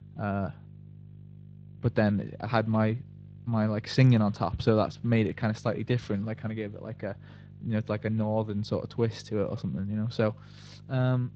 but then i had my my like singing on top so that's made it kind of slightly different like kind of gave it like a you know it's like a northern sort of twist to it or something you know so um